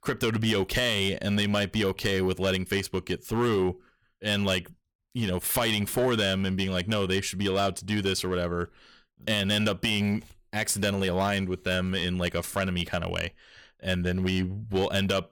Crypto to be okay, and they might be okay with letting Facebook get through and, like, you know, fighting for them and being like, no, they should be allowed to do this or whatever, and end up being accidentally aligned with them in like a frenemy kind of way. And then we will end up.